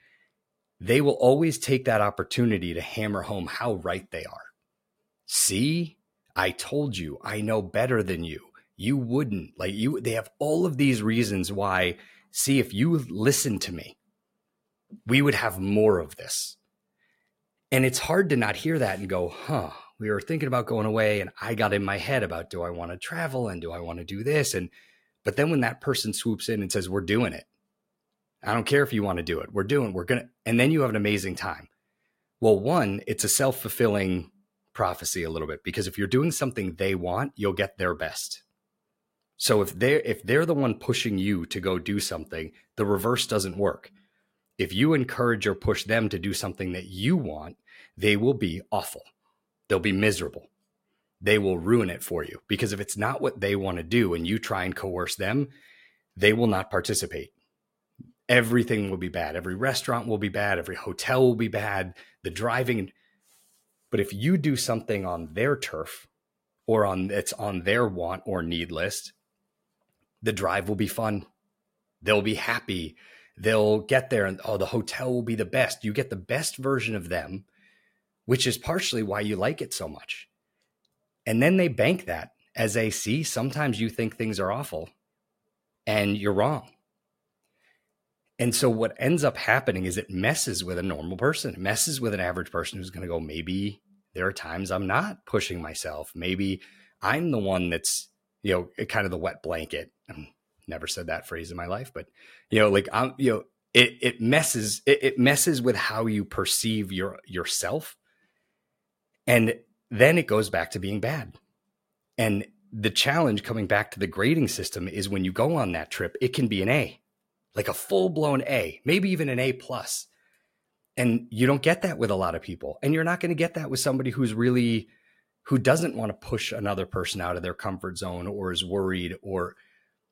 they will always take that opportunity to hammer home how right they are see i told you i know better than you you wouldn't like you they have all of these reasons why See, if you listen to me, we would have more of this. And it's hard to not hear that and go, huh, we were thinking about going away. And I got in my head about, do I want to travel and do I want to do this? And, but then when that person swoops in and says, we're doing it, I don't care if you want to do it, we're doing, we're going to, and then you have an amazing time. Well, one, it's a self fulfilling prophecy a little bit because if you're doing something they want, you'll get their best so if they're, if they're the one pushing you to go do something, the reverse doesn't work. if you encourage or push them to do something that you want, they will be awful. they'll be miserable. they will ruin it for you. because if it's not what they want to do and you try and coerce them, they will not participate. everything will be bad. every restaurant will be bad. every hotel will be bad. the driving. but if you do something on their turf or on, it's on their want or need list, the drive will be fun. They'll be happy. They'll get there. And oh, the hotel will be the best. You get the best version of them, which is partially why you like it so much. And then they bank that as they see. Sometimes you think things are awful and you're wrong. And so what ends up happening is it messes with a normal person. It messes with an average person who's gonna go, maybe there are times I'm not pushing myself. Maybe I'm the one that's, you know, kind of the wet blanket i've never said that phrase in my life but you know like i you know it, it messes it, it messes with how you perceive your yourself and then it goes back to being bad and the challenge coming back to the grading system is when you go on that trip it can be an a like a full blown a maybe even an a plus and you don't get that with a lot of people and you're not going to get that with somebody who's really who doesn't want to push another person out of their comfort zone or is worried or